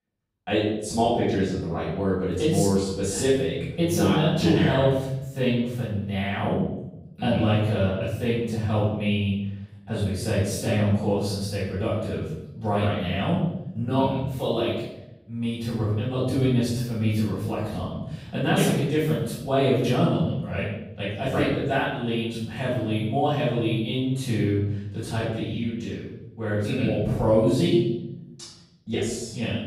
I, small picture isn't the right word, but it's, it's more specific. It's a mental generic. health thing for now, mm-hmm. and like a a thing to help me, as we say, stay on course and stay productive right, right. now. Not mm-hmm. for like me to. Re- I'm not doing this for me to reflect on, and that's yep. like a different way of journaling, right? like i right. think that that leans heavily more heavily into the type that you do where it's mm-hmm. more prosy yes yeah